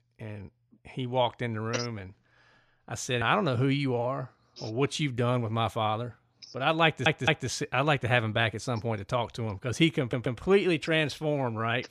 and he walked in the room and I said I don't know who you are or what you've done with my father but I'd like to see, I'd like to have him back at some point to talk to him because he completely transformed right